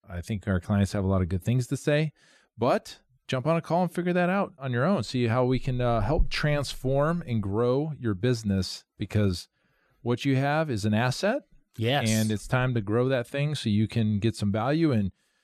I think our clients have a lot of good things to say, but. Jump on a call and figure that out on your own. See how we can uh, help transform and grow your business. Because what you have is an asset, yeah. And it's time to grow that thing so you can get some value and